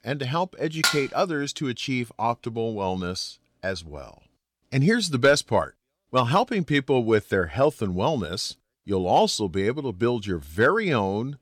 and to help educate others to achieve optimal wellness as well. And here's the best part while helping people with their health and wellness, you'll also be able to build your very own